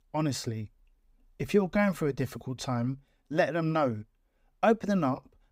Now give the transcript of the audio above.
honestly. If you're going through a difficult time, let them know. Open them up.